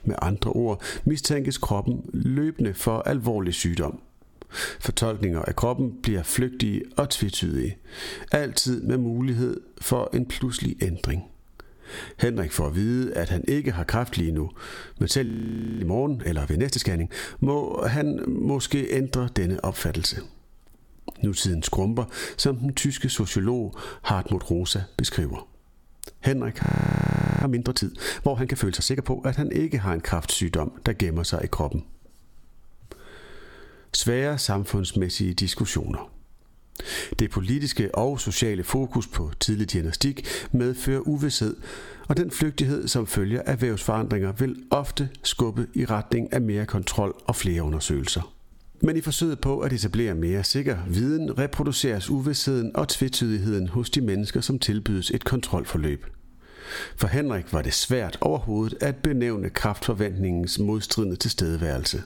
Med andre ord mistænkes kroppen løbende for alvorlig sygdom. Fortolkninger af kroppen bliver flygtige og tvetydige, altid med mulighed for en pludselig ændring. Henrik får at vide, at han ikke har kraft lige nu. Men selv i morgen eller ved næste scanning må han måske ændre denne opfattelse. Nu tiden skrumper, som den tyske sociolog Hartmut Rosa beskriver. Henrik har mindre tid, hvor han kan føle sig sikker på, at han ikke har en kraftsygdom, der gemmer sig i kroppen. Svære samfundsmæssige diskussioner. Det politiske og sociale fokus på tidlig diagnostik medfører uvisthed, og den flygtighed som følger af vil ofte skubbe i retning af mere kontrol og flere undersøgelser. Men i forsøget på at etablere mere sikker viden reproduceres uvissheden og tvetydigheden hos de mennesker som tilbydes et kontrolforløb. For Henrik var det svært overhovedet at benævne kraftforventningens modstridende tilstedeværelse.